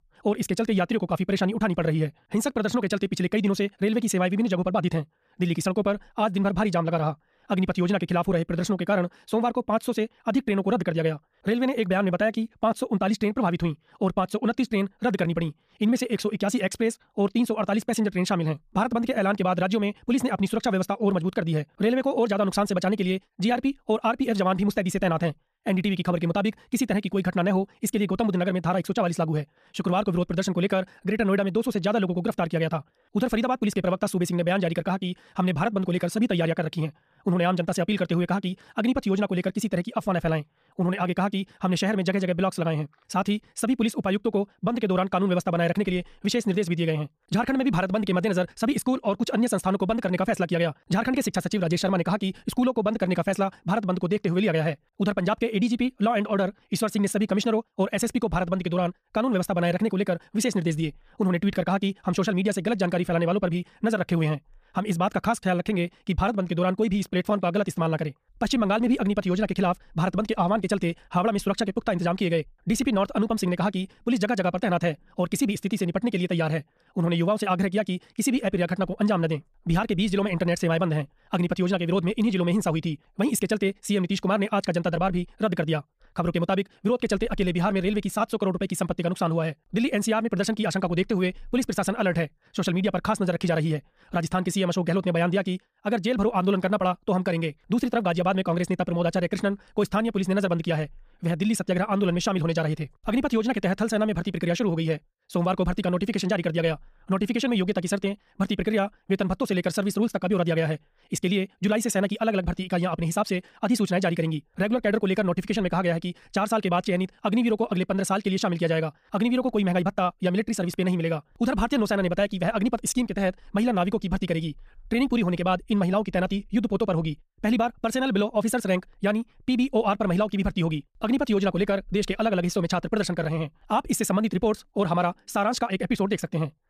और इसके चलते यात्रियों को काफी परेशानी उठानी पड़ रही है हिंसक प्रदर्शनों के चलते पिछले कई दिनों से रेलवे की सेवाएं विभिन्न जगहों पर बाधित हैं दिल्ली की सड़कों पर आज दिन भर भारी जाम लगा रहा अग्निपथ योजना के खिलाफ हो रहे प्रदर्शनों के कारण सोमवार को 500 से अधिक ट्रेनों को रद्द कर दिया गया रेलवे ने एक बयान में बताया कि पांच ट्रेन प्रभावित हुई और पाँच ट्रेन रद्द करनी पड़ी इनमें से एक एक्सप्रेस और तीन पैसेंजर ट्रेन शामिल हैं। भारत बंद के ऐलान के बाद राज्यों में पुलिस ने अपनी सुरक्षा व्यवस्था और मजबूत कर दी है रेलवे को और ज्यादा नुकसान से बचाने के लिए जीआरपी और आरपीएफ जवान भी मुस्तैदी से तैनात हैं। एनडीटीवी की खबर के मुताबिक किसी तरह की कोई घटना न हो इसके लिए गौतम बुद्ध नगर में धारा एक लागू है शुक्रवार को विरोध प्रदर्शन को लेकर ग्रेटर नोएडा में 200 से ज्यादा लोगों को गिरफ्तार किया गया था उधर फरीदाबाद पुलिस के प्रवक्ता सूबे सिंह ने बयान जारी कर कहा कि हमने भारत बंद को लेकर सभी तैयारियां कर रखी हैं उन्होंने आम जनता से अपील करते हुए कहा कि अग्निपथ योजना को लेकर किसी तरह की अफवाह न फैलाएं उन्होंने आगे कहा कि हमने शहर में जगह जगह ब्लॉक्स लगाए हैं साथ ही सभी पुलिस उपायुक्तों को बंद के दौरान कानून व्यवस्था बनाए रखने के लिए विशेष निर्देश भी दिए गए हैं झारखंड में भी भारत बंद के मद्देनजर सभी स्कूल और कुछ अन्य संस्थानों को बंद करने का फैसला किया गया झारखंड के शिक्षा सचिव राजेश शर्मा ने कहा कि स्कूलों को बंद करने का फैसला भारत बंद को देखते हुए लिया गया है उधर पंजाब के ADGP law and order Ishwar Singh ने सभी कमिश्नरों और एस को भारत बंद के दौरान कानून व्यवस्था बनाए रखने को लेकर विशेष निर्देश दिए उन्होंने ट्वीट कर कहा कि हम सोशल मीडिया से गलत जानकारी फैलाने वालों पर भी नजर रखे हुए हैं हम इस बात का खास ख्याल रखेंगे कि भारत बंद के दौरान कोई भी इस प्लेटफॉर्म का गलत इस्तेमाल न करे पश्चिम बंगाल में भी अग्निपथ योजना के खिलाफ भारत बंद के आह्वान के चलते हावड़ा में सुरक्षा के पुख्ता इंतजाम किए गए डीसीपी नॉर्थ अनुपम सिंह ने कहा कि पुलिस जगह जगह पर तैनात है और किसी भी स्थिति से निपटने के लिए तैयार है उन्होंने युवाओं से आग्रह किया कि किसी भी अपरिया घटना को अंजाम न दें बिहार के बीस जिलों में इंटरनेट सेवाएं बंद हैं अग्निपथ योजना के विरोध में इन्हीं जिलों में हिंसा हुई थी वहीं इसके चलते सीएम नीतीश कुमार ने आज का जनता दरबार भी रद्द कर दिया खबरों के मुताबिक विरोध के चलते अकेले बिहार में रेलवे की 700 करोड़ रुपए की संपत्ति का नुकसान हुआ है दिल्ली एनसीआर में प्रदर्शन की आशंका को देखते हुए पुलिस प्रशासन अलर्ट है सोशल मीडिया पर खास नजर रखी जा रही है राजस्थान के सीएम अशोक गहलोत ने बयान दिया की अगर जेल भरो आंदोलन करना पड़ा तो हम करेंगे दूसरी तरफ गाजियाबाद में कांग्रेस नेता प्रमोद आचार्य कृष्णन को स्थानीय पुलिस ने नजरबंद किया है वह दिल्ली सत्याग्रह आंदोलन में शामिल होने जा रहे थे अग्निपथ योजना के तहत थल सेना में भर्ती प्रक्रिया शुरू हो गई है सोमवार को भर्ती का नोटिफिकेशन जारी कर दिया गया नोटिफिकेशन में योग्यता की शर्तें भर्ती प्रक्रिया वेतन भत्तों से लेकर सर्विस रूल्स तक का ब्यौरा दिया गया है इसके लिए जुलाई से सेना की अलग अलग भर्ती इकाइयां अपने हिसाब से अधिसूचनाएं जारी करेंगी रेगुलर कैडर को लेकर नोटिफिकेशन में कहा गया है कि चार साल के बाद चयनित अग्निवीरों को अगले पंद्रह साल के लिए शामिल किया जाएगा अग्निवीरों को कोई महंगाई भत्ता या मिलिट्री सर्विस पे नहीं मिलेगा उधर भारतीय नौसेना ने बताया कि वह अग्निपथ स्कीम के तहत महिला नाविकों की भर्ती करेगी ट्रेनिंग पूरी होने के बाद इन महिलाओं की तैनाती युद्ध पोतों पर होगी पहली बार पर्सनल बिलो ऑफिसर्स रैंक यानी पीबीओआर पर महिलाओं की भी भर्ती होगी अग्निपथ योजना को लेकर देश के अलग अलग हिस्सों में छात्र प्रदर्शन कर रहे हैं आप इससे संबंधित रिपोर्ट और हमारा सारांश का एक एपिसोड देख सकते हैं